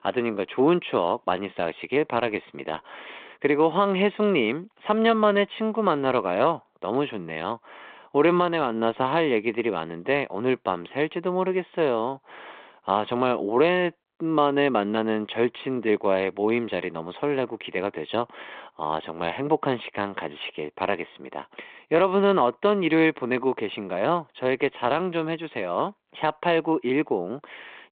아드님과 좋은 추억 많이 쌓으시길 바라겠습니다 그리고 황혜숙님 3년 만에 친구 만나러 가요? 너무 좋네요 오랜만에 만나서 할 얘기들이 많은데 오늘 밤 셀지도 모르겠어요 아~ 정말 오랜만에 만나는 절친들과의 모임 자리 너무 설레고 기대가 되죠 아~ 정말 행복한 시간 가지시길 바라겠습니다 여러분은 어떤 일요일 보내고 계신가요 저에게 자랑 좀 해주세요. 샵8910